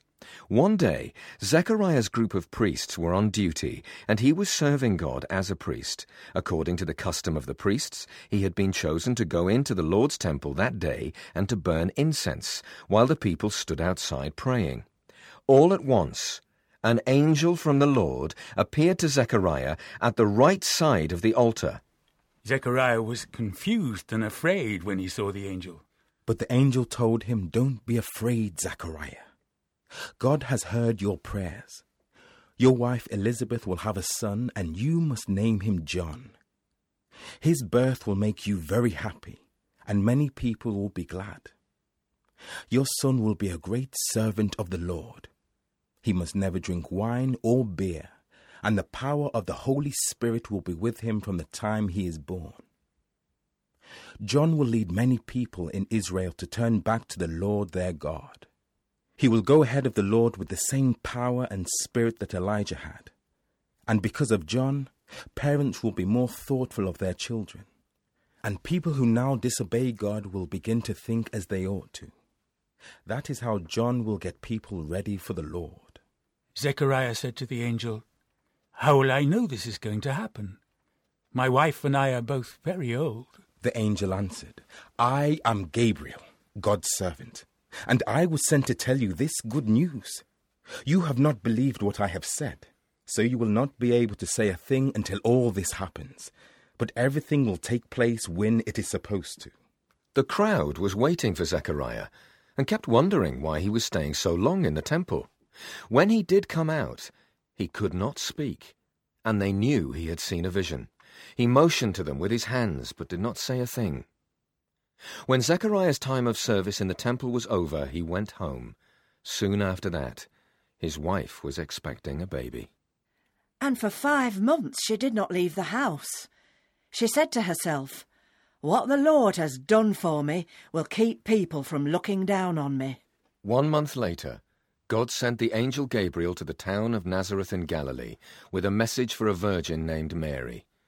One day, Zechariah's group of priests were on duty, and he was serving God as a priest. According to the custom of the priests, he had been chosen to go into the Lord's temple that day and to burn incense while the people stood outside praying. All at once, an angel from the Lord appeared to Zechariah at the right side of the altar. Zechariah was confused and afraid when he saw the angel. But the angel told him, Don't be afraid, Zechariah. God has heard your prayers. Your wife Elizabeth will have a son and you must name him John. His birth will make you very happy and many people will be glad. Your son will be a great servant of the Lord. He must never drink wine or beer and the power of the Holy Spirit will be with him from the time he is born. John will lead many people in Israel to turn back to the Lord their God. He will go ahead of the Lord with the same power and spirit that Elijah had. And because of John, parents will be more thoughtful of their children. And people who now disobey God will begin to think as they ought to. That is how John will get people ready for the Lord. Zechariah said to the angel, How will I know this is going to happen? My wife and I are both very old. The angel answered, I am Gabriel, God's servant. And I was sent to tell you this good news. You have not believed what I have said, so you will not be able to say a thing until all this happens. But everything will take place when it is supposed to. The crowd was waiting for Zechariah and kept wondering why he was staying so long in the temple. When he did come out, he could not speak, and they knew he had seen a vision. He motioned to them with his hands, but did not say a thing. When Zechariah's time of service in the temple was over, he went home. Soon after that, his wife was expecting a baby. And for five months she did not leave the house. She said to herself, What the Lord has done for me will keep people from looking down on me. One month later, God sent the angel Gabriel to the town of Nazareth in Galilee with a message for a virgin named Mary.